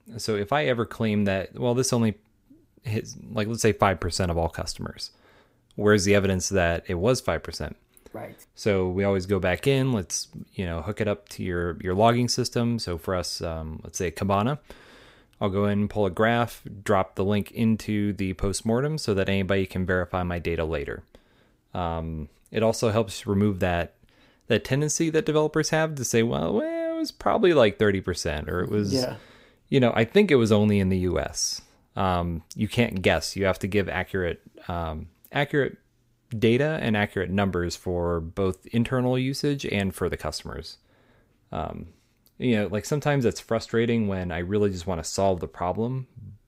so if I ever claim that, well, this only hits like let's say five percent of all customers, where's the evidence that it was five percent? right so we always go back in let's you know hook it up to your your logging system so for us um, let's say Kibana i'll go in and pull a graph drop the link into the postmortem so that anybody can verify my data later um, it also helps remove that that tendency that developers have to say well, well it was probably like 30% or it was yeah. you know i think it was only in the us um, you can't guess you have to give accurate um, accurate Data and accurate numbers for both internal usage and for the customers. Um, you know, like sometimes it's frustrating when I really just want to solve the problem.